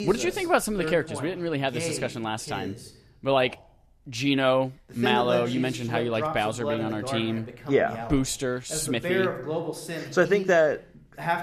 What did you think about some of the characters? We didn't really have this discussion last time. But like Gino, Mallow, you mentioned how you liked Bowser being on our team. Yeah. Booster, Smithy. So I think that